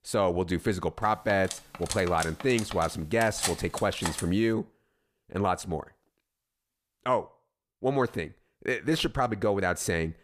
So we'll do physical prop bets, we'll play a lot in things, we'll have some guests, we'll take questions from you, and lots more. Oh, one more thing. This should probably go without saying,